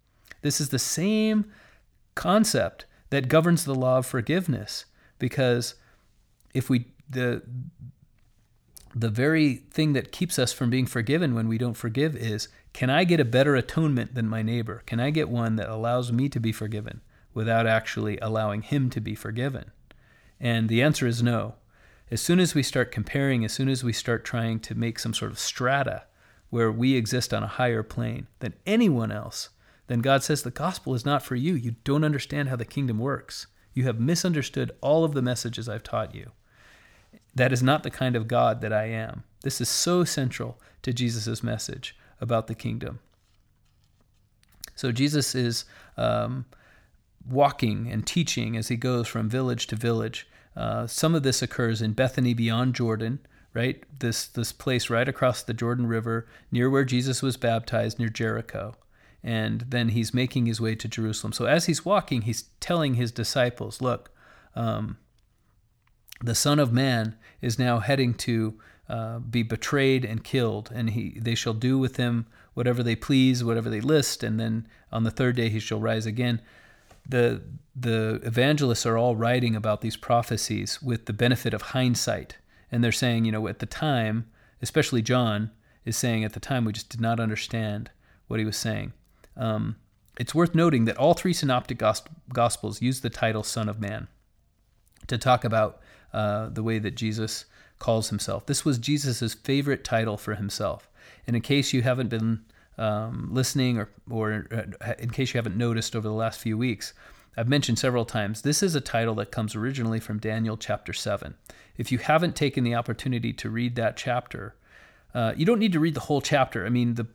This is the same concept that governs the law of forgiveness, because if we the the very thing that keeps us from being forgiven when we don't forgive is can I get a better atonement than my neighbor? Can I get one that allows me to be forgiven without actually allowing him to be forgiven? And the answer is no. As soon as we start comparing, as soon as we start trying to make some sort of strata where we exist on a higher plane than anyone else, then God says the gospel is not for you. You don't understand how the kingdom works. You have misunderstood all of the messages I've taught you. That is not the kind of God that I am. This is so central to Jesus' message about the kingdom. So, Jesus is um, walking and teaching as he goes from village to village. Uh, some of this occurs in Bethany beyond Jordan, right? This, this place right across the Jordan River, near where Jesus was baptized, near Jericho. And then he's making his way to Jerusalem. So, as he's walking, he's telling his disciples, look, um, the Son of Man is now heading to uh, be betrayed and killed, and he, they shall do with him whatever they please, whatever they list, and then on the third day he shall rise again. The, the evangelists are all writing about these prophecies with the benefit of hindsight, and they're saying, you know, at the time, especially John is saying at the time, we just did not understand what he was saying. Um, it's worth noting that all three synoptic gosp- gospels use the title Son of Man. To talk about uh, the way that Jesus calls himself, this was Jesus' favorite title for himself. And in case you haven't been um, listening or, or in case you haven't noticed over the last few weeks, I've mentioned several times this is a title that comes originally from Daniel chapter 7. If you haven't taken the opportunity to read that chapter, uh, you don't need to read the whole chapter. I mean, the,